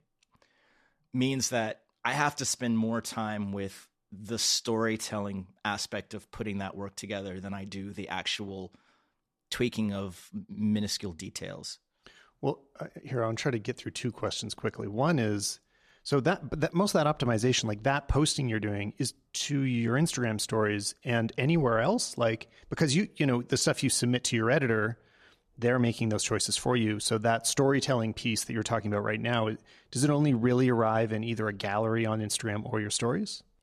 means that I have to spend more time with the storytelling aspect of putting that work together than I do the actual tweaking of minuscule details. Well, here I'll try to get through two questions quickly. One is so that, that most of that optimization, like that posting you're doing, is to your Instagram stories and anywhere else, like because you, you know, the stuff you submit to your editor they're making those choices for you so that storytelling piece that you're talking about right now does it only really arrive in either a gallery on instagram or your stories